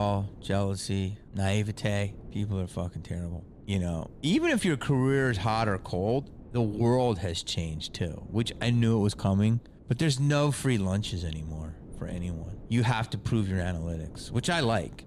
jealousy, naivete. People are fucking terrible. You know, even if your career is hot or cold, the world has changed too, which I knew it was coming, but there's no free lunches anymore. For anyone, you have to prove your analytics, which I like.